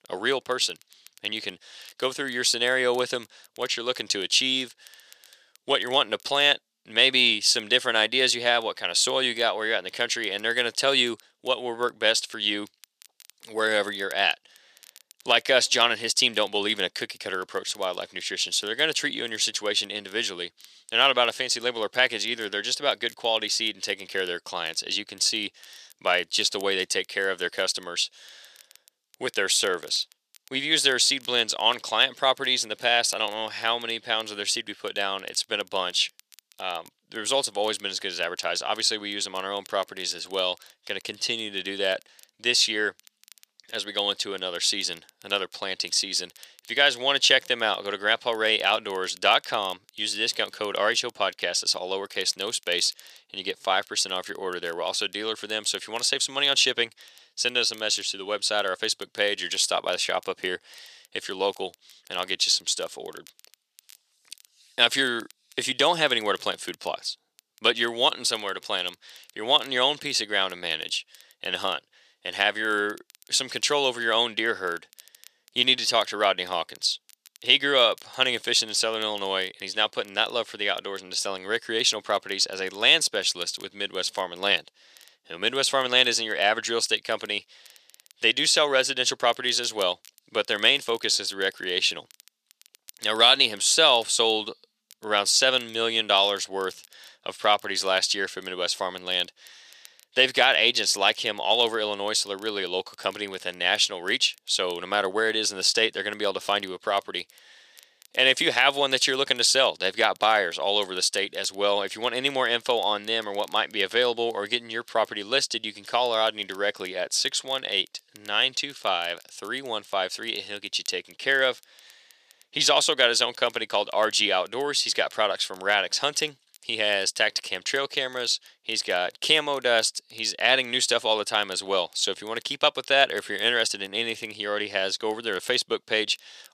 a real person, and you can go through your scenario with him, what you're looking to achieve, what you're wanting to plant. Maybe some different ideas you have, what kind of soil you got, where you're at in the country, and they're going to tell you what will work best for you wherever you're at. Like us, John and his team don't believe in a cookie cutter approach to wildlife nutrition. So they're going to treat you and your situation individually. They're not about a fancy label or package either. They're just about good quality seed and taking care of their clients, as you can see by just the way they take care of their customers with their service. We've used their seed blends on client properties in the past. I don't know how many pounds of their seed we put down, it's been a bunch. Um, the results have always been as good as advertised. Obviously, we use them on our own properties as well. Going to continue to do that this year as we go into another season, another planting season. If you guys want to check them out, go to Grandpa Ray outdoors.com use the discount code RHO podcast. That's all lowercase, no space, and you get 5% off your order there. We're also a dealer for them. So if you want to save some money on shipping, send us a message to the website or our Facebook page, or just stop by the shop up here if you're local, and I'll get you some stuff ordered. Now, if you're if you don't have anywhere to plant food plots, but you're wanting somewhere to plant them, you're wanting your own piece of ground to manage and hunt and have your some control over your own deer herd, you need to talk to Rodney Hawkins. He grew up hunting and fishing in Southern Illinois, and he's now putting that love for the outdoors into selling recreational properties as a land specialist with Midwest Farm and Land. Now, Midwest Farm and Land isn't your average real estate company; they do sell residential properties as well, but their main focus is the recreational. Now, Rodney himself sold around 7 million dollars worth of properties last year for Midwest Farm and Land. They've got agents like him all over Illinois so they're really a local company with a national reach. So no matter where it is in the state they're going to be able to find you a property. And if you have one that you're looking to sell, they've got buyers all over the state as well. If you want any more info on them or what might be available or getting your property listed, you can call Rodney directly at 618-925-3153 and he'll get you taken care of. He's also got his own company called RG Outdoors. He's got products from Radix Hunting. He has Tacticam trail cameras. He's got camo dust. He's adding new stuff all the time as well. So if you want to keep up with that or if you're interested in anything he already has, go over there to the Facebook page,